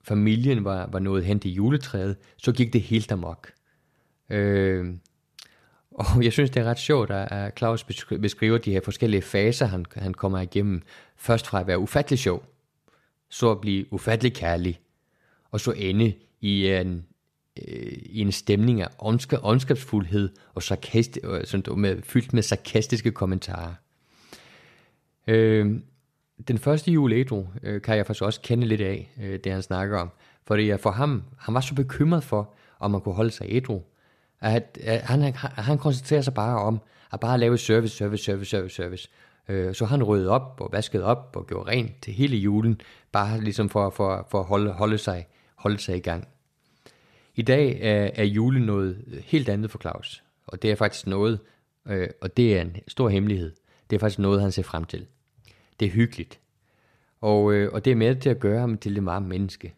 familien var, var nået hen til juletræet, så gik det helt amok. Øh, og jeg synes det er ret sjovt, at Claus beskriver de her forskellige faser, han han kommer igennem. Først fra at være ufattelig sjov, så at blive ufattelig kærlig, og så ende i en, i en stemning af åndskabsfuldhed, og med fyldt med sarkastiske kommentarer. Den første Julio kan jeg faktisk også kende lidt af, det han snakker om, for det for ham han var så bekymret for, om man kunne holde sig etro at, at han, han, han koncentrerer sig bare om at bare lave service, service, service, service, service. Så han ryddet op og vasket op og gjort rent til hele julen, bare ligesom for at for, for holde, holde, sig, holde sig i gang. I dag er, er julen noget helt andet for Claus, og det er faktisk noget, og det er en stor hemmelighed, det er faktisk noget, han ser frem til. Det er hyggeligt, og, og det er med til at gøre ham til det meget menneske.